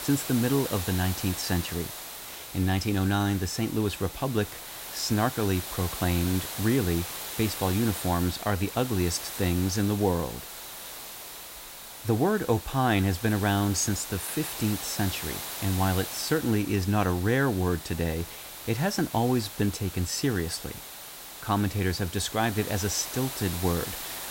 since the middle of the 19th century. In 1909, the St. Louis Republic snarkily proclaimed Really, baseball uniforms are the ugliest things in the world. The word opine has been around since the 15th century, and while it certainly is not a rare word today, it hasn't always been taken seriously. Commentators have described it as a stilted word,